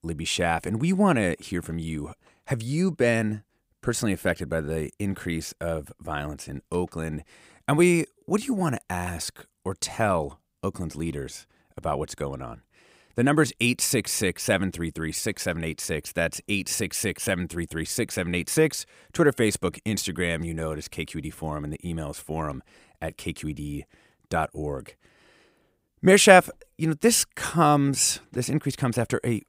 Libby Schaff. And we want to hear from you. Have you been personally affected by the increase of violence in oakland and we what do you want to ask or tell oakland's leaders about what's going on the numbers 866-733-6786 that's 866-733-6786 twitter facebook instagram you know it is kqed forum and the emails forum at kqed.org mayor Chef, you know this comes this increase comes after a